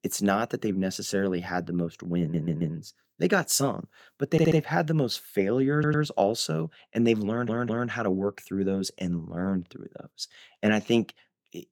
it's not that they've necessarily had the most wins. They got some, but they've had the most failures also and they've learned how to work through those and learn through those. And I think